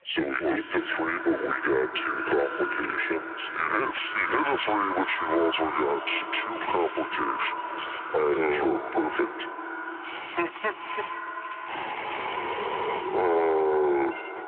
So we or, hit the three, but we got two complications. You hit you hit the three, but you've also got two complications. All right, um, sure, perfect. Uh,